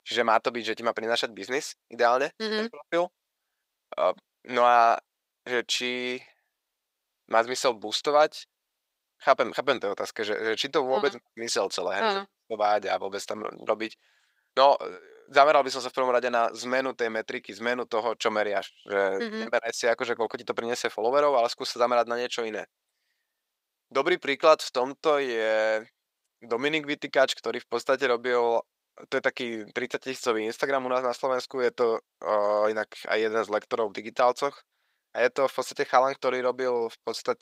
Čiže má to byť, že ti má prinášať biznis ideálne mm-hmm. ten profil. Um, no a že či má zmysel boostovať, Chápem, chápem tú otázku, že, že či to vôbec uh-huh. myslel celé, že uh-huh. to váďa vôbec tam robiť. No, zameral by som sa v prvom rade na zmenu tej metriky, zmenu toho, čo meriaš. Že uh-huh. si ako, koľko ti to priniesie followerov, ale sa zamerať na niečo iné. Dobrý príklad v tomto je Dominik Vitikač, ktorý v podstate robil to je taký 30 tisícový Instagram u nás na Slovensku, je to uh, inak aj jeden z lektorov v digitálcoch a je to v podstate chalan, ktorý robil v